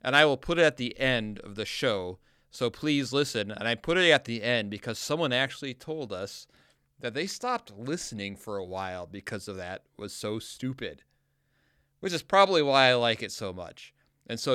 and i will put it at the end of the show so please listen and i put it at the end because someone actually told us that they stopped listening for a while because of that it was so stupid which is probably why i like it so much and so